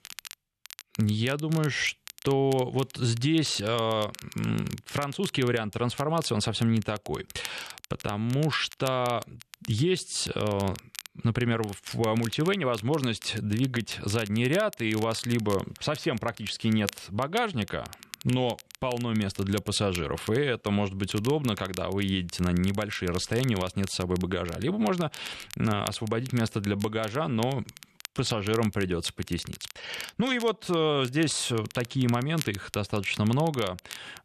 я думаю, что вот здесь а, французский вариант трансформации, он совсем не такой, потому что есть, а, например, в, в, в мультивене возможность двигать задний ряд, и у вас либо совсем практически нет багажника, но полное место для пассажиров. И это может быть удобно, когда вы едете на небольшие расстояния, у вас нет с собой багажа. Либо можно освободить место для багажа, но пассажирам придется потесниться. Ну и вот здесь такие моменты, их достаточно много,